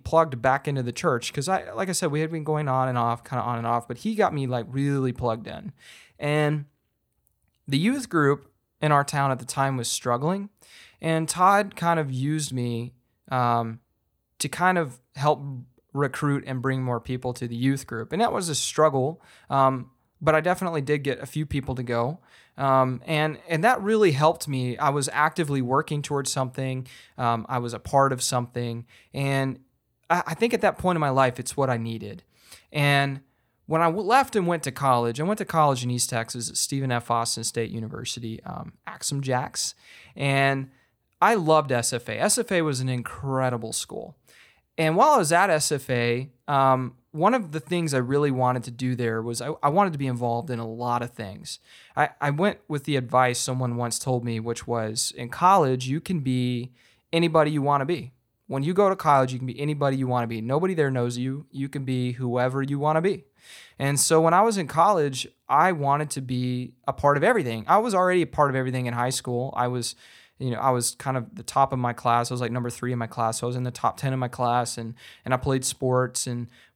plugged back into the church because I like I said we had been going on and off, kind of on and off. But he got me like really plugged in. And the youth group in our town at the time was struggling, and Todd kind of used me um, to kind of help. Recruit and bring more people to the youth group. And that was a struggle, um, but I definitely did get a few people to go. Um, and, and that really helped me. I was actively working towards something, um, I was a part of something. And I, I think at that point in my life, it's what I needed. And when I w- left and went to college, I went to college in East Texas at Stephen F. Austin State University, um, Axum Jacks. And I loved SFA. SFA was an incredible school. And while I was at SFA, um, one of the things I really wanted to do there was I, I wanted to be involved in a lot of things. I, I went with the advice someone once told me, which was in college, you can be anybody you want to be. When you go to college, you can be anybody you want to be. Nobody there knows you. You can be whoever you want to be. And so when I was in college, I wanted to be a part of everything. I was already a part of everything in high school. I was. You know, I was kind of the top of my class. I was like number three in my class. So I was in the top ten of my class, and and I played sports and